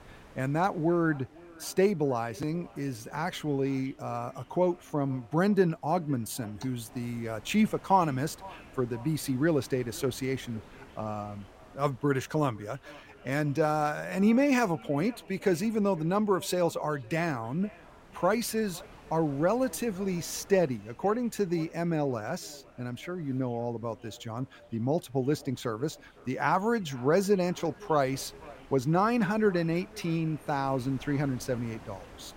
and that word stabilizing is actually uh, a quote from Brendan Augmanson who's the uh, chief economist for the BC Real Estate Association um, of British Columbia and uh, and he may have a point because even though the number of sales are down prices are relatively steady according to the MLS and I'm sure you know all about this John the multiple listing service the average residential price was nine hundred and eighteen thousand three hundred seventy-eight dollars,